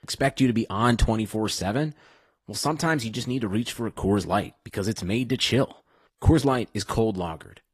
expect you to be on 24 7. Well, sometimes you just need to reach for a Coors Light because it's made to chill. Coors Light is cold lagered,